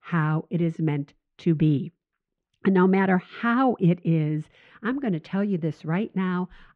how it is meant to be. And no matter how it is, I'm going to tell you this right now